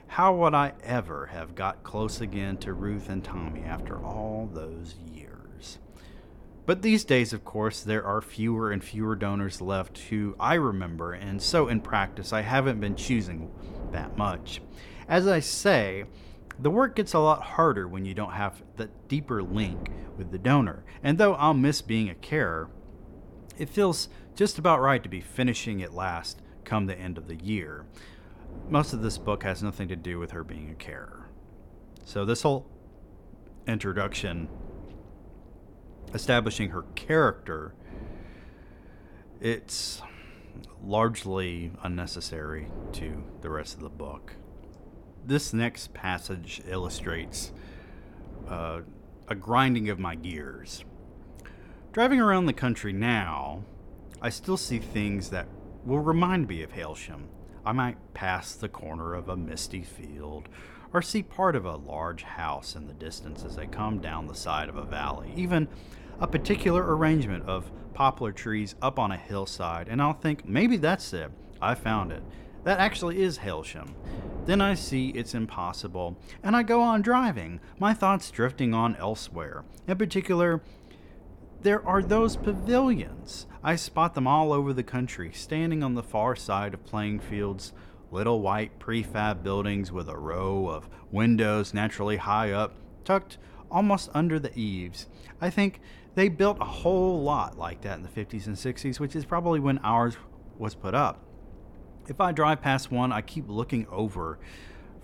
how would I ever have got close again to Ruth and Tommy after all those years? But these days, of course, there are fewer and fewer donors left who I remember, and so in practice I haven't been choosing that much. As I say, the work gets a lot harder when you don't have that deeper link with the donor. And though I'll miss being a carer, it feels just about right to be finishing it last come the end of the year. Most of this book has nothing to do with her being a carer. So this whole introduction establishing her character it's largely unnecessary to the rest of the book. This next passage illustrates uh, a grinding of my gears. Driving around the country now, I still see things that will remind me of Hailsham. I might pass the corner of a misty field, or see part of a large house in the distance as I come down the side of a valley, even a particular arrangement of poplar trees up on a hillside, and I'll think, maybe that's it. I found it. That actually is Hailsham. Then I see it's impossible, and I go on driving, my thoughts drifting on elsewhere. In particular, there are those pavilions. I spot them all over the country, standing on the far side of playing fields, little white prefab buildings with a row of windows naturally high up, tucked almost under the eaves. I think they built a whole lot like that in the 50s and 60s, which is probably when ours was put up. If I drive past one, I keep looking over